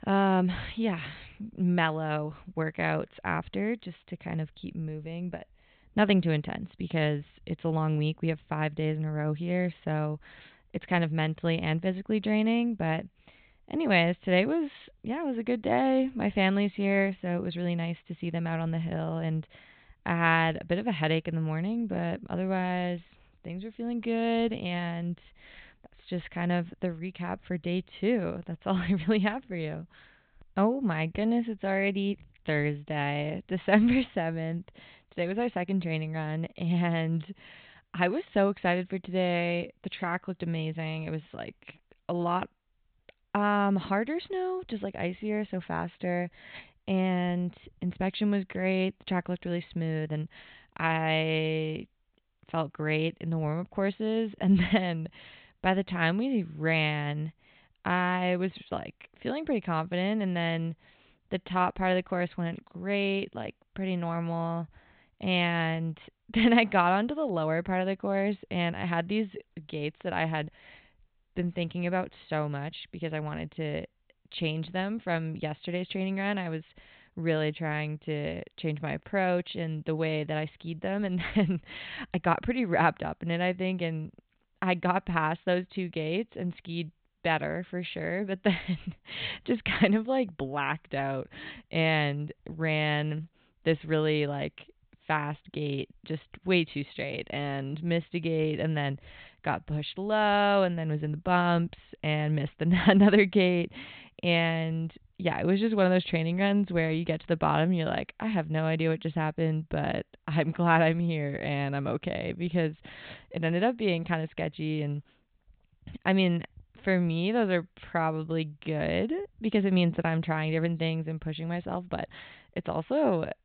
Um yeah, mellow workouts after just to kind of keep moving but nothing too intense because it's a long week. We have 5 days in a row here, so it's kind of mentally and physically draining, but anyways, today was yeah, it was a good day. My family's here, so it was really nice to see them out on the hill and I had a bit of a headache in the morning, but otherwise things were feeling good and that's just kind of the recap for day two. That's all I really have for you. Oh my goodness, it's already Thursday, December 7th. Today was our second training run, and I was so excited for today. The track looked amazing. It was like a lot um, harder snow, just like icier, so faster. And inspection was great. The track looked really smooth, and I felt great in the warm up courses. And then By the time we ran, I was like feeling pretty confident and then the top part of the course went great, like pretty normal. And then I got onto the lower part of the course and I had these gates that I had been thinking about so much because I wanted to change them from yesterday's training run. I was really trying to change my approach and the way that I skied them and then I got pretty wrapped up in it, I think, and I got past those two gates and skied better for sure but then just kind of like blacked out and ran this really like fast gate just way too straight and missed a gate and then got pushed low and then was in the bumps and missed another gate and yeah, it was just one of those training runs where you get to the bottom and you're like, I have no idea what just happened, but I'm glad I'm here and I'm okay because it ended up being kind of sketchy and I mean, for me those are probably good because it means that I'm trying different things and pushing myself, but it's also